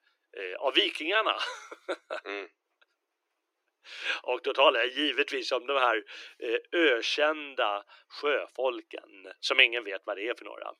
eh, av vikingarna. mm. Och då talar jag givetvis om de här eh, ökända sjöfolken som ingen vet vad det är för några.